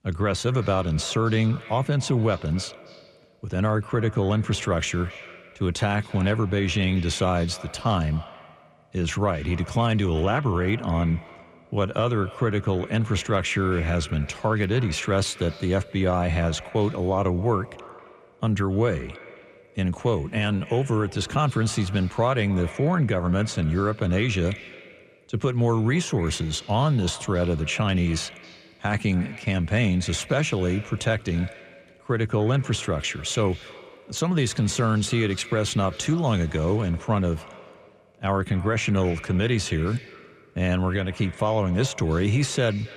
aggressive about inserting offensive weapons. Within our critical infrastructure to attack whenever Beijing decides the time is right. He declined to elaborate on what other critical infrastructure has been targeted. He stressed that the FBI has, quote, a lot of work underway, end quote. And over at this conference, he's been prodding the foreign governments in Europe and Asia to put more resources on this threat of the Chinese hacking campaigns, especially protecting. Critical infrastructure. So some of these concerns he had expressed not too long ago in front of our congressional committees here, and we're going to keep following this story. He said